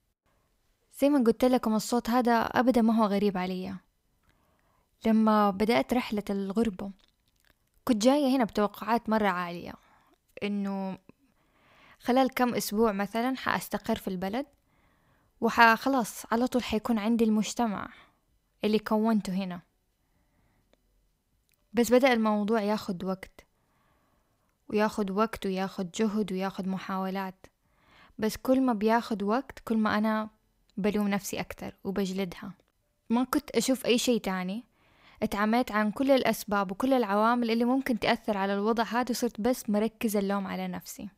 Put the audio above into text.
زي ما قلت الصوت هذا أبدا ما هو غريب عليا لما بدأت رحلة الغربة كنت جاية هنا بتوقعات مرة عالية إنه خلال كم أسبوع مثلا حأستقر في البلد وحخلص على طول حيكون عندي المجتمع اللي كونته هنا بس بدأ الموضوع ياخد وقت وياخد وقت وياخد جهد وياخد محاولات بس كل ما بياخد وقت كل ما أنا بلوم نفسي أكتر وبجلدها ما كنت أشوف أي شي تاني اتعميت عن كل الأسباب وكل العوامل اللي ممكن تأثر على الوضع هذا وصرت بس مركز اللوم على نفسي